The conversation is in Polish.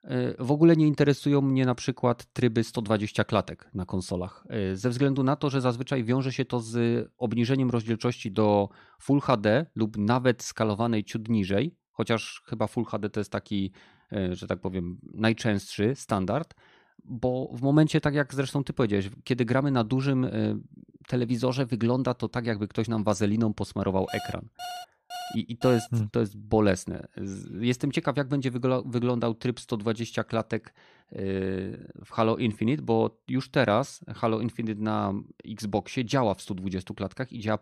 w ogóle nie interesują mnie na przykład tryby 120 klatek na konsolach, ze względu na to, że zazwyczaj wiąże się to z obniżeniem rozdzielczości do Full HD lub nawet skalowanej ciódniżej, chociaż chyba Full HD to jest taki, że tak powiem, najczęstszy standard. Bo w momencie, tak jak zresztą Ty powiedziałeś, kiedy gramy na dużym telewizorze, wygląda to tak, jakby ktoś nam wazeliną posmarował ekran. I, i to, jest, hmm. to jest bolesne. Jestem ciekaw, jak będzie wyglądał tryb 120 klatek w Halo Infinite, bo już teraz Halo Infinite na Xboxie działa w 120 klatkach i działa